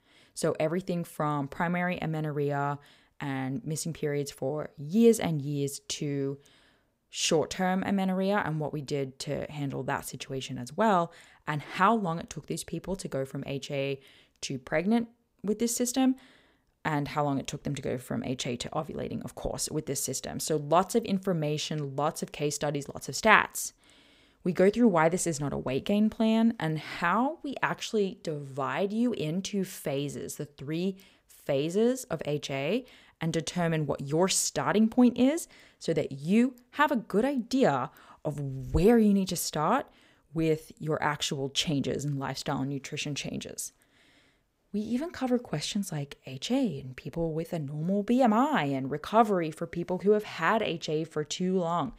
So, everything from primary amenorrhea and missing periods for years and years to Short term amenorrhea, and what we did to handle that situation as well, and how long it took these people to go from HA to pregnant with this system, and how long it took them to go from HA to ovulating, of course, with this system. So, lots of information, lots of case studies, lots of stats. We go through why this is not a weight gain plan and how we actually divide you into phases the three phases of HA and determine what your starting point is so that you have a good idea of where you need to start with your actual changes and lifestyle and nutrition changes we even cover questions like ha and people with a normal bmi and recovery for people who have had ha for too long